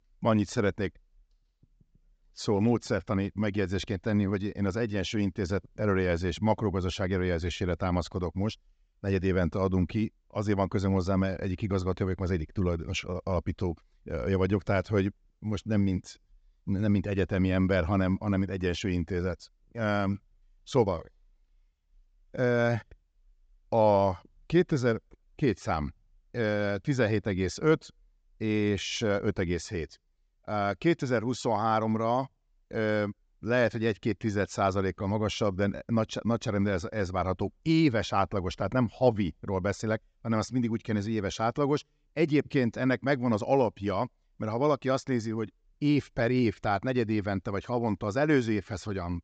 Annyit szeretnék Szóval módszertani megjegyzésként tenni, hogy én az Egyenső Intézet erőjelzés, makrogazdaság erőjelzésére támaszkodok most. Negyedévente adunk ki, azért van közöm hozzá, mert egyik igazgató vagyok, az egyik tulajdonos alapító vagyok. Tehát, hogy most nem mint, nem mint egyetemi ember, hanem, hanem mint Egyenső Intézet. Szóval. A 2002 két szám. 17,5 és 5,7. 2023-ra ö, lehet, hogy 1-2%-kal magasabb, de nagyságrendben nagy ez, ez várható. Éves átlagos, tehát nem haviról beszélek, hanem azt mindig úgy kell nézni éves átlagos. Egyébként ennek megvan az alapja, mert ha valaki azt nézi, hogy év per év, tehát negyed évente vagy havonta az előző évhez hogyan